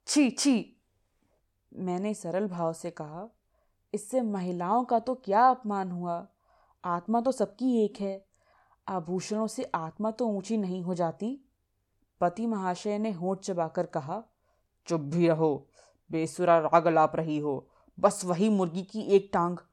छी छी मैंने सरल भाव से कहा इससे महिलाओं का तो क्या अपमान हुआ आत्मा तो सबकी एक है आभूषणों से आत्मा तो ऊंची नहीं हो जाती पति महाशय ने होठ चबाकर कहा चुप भी रहो बेसुरा राग लाप रही हो बस वही मुर्गी की एक टांग